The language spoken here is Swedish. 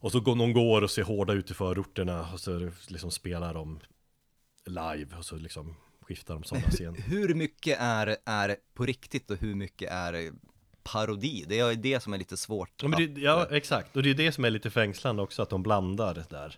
och så går, de går och ser hårda ut i och så liksom spelar de live och så liksom skiftar de sådana scen Hur mycket är, är på riktigt och hur mycket är parodi, det är det som är lite svårt att... ja, men är, ja exakt, och det är det som är lite fängslande också att de blandar det där